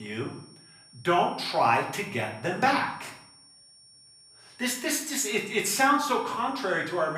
you, don't try to get them back. This, this, this it, it sounds so contrary to our